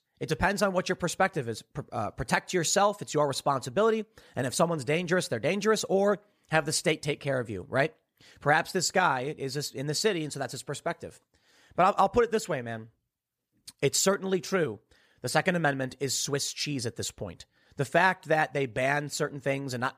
It depends on what your perspective is. Protect yourself, it's your responsibility. And if someone's dangerous, they're dangerous. Or have the state take care of you, right? Perhaps this guy is in the city, and so that's his perspective. But I'll put it this way, man it's certainly true. The Second Amendment is Swiss cheese at this point. The fact that they ban certain things and not